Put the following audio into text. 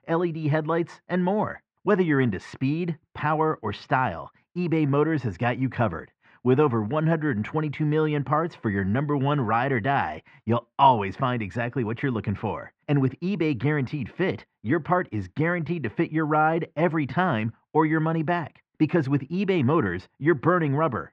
LED headlights, and more. Whether you're into speed, power, or style, eBay Motors has got you covered. With over 122 million parts for your number one ride or die, you'll always find exactly what you're looking for. And with eBay Guaranteed Fit, your part is guaranteed to fit your ride every time or your money back. Because with eBay Motors, you're burning rubber,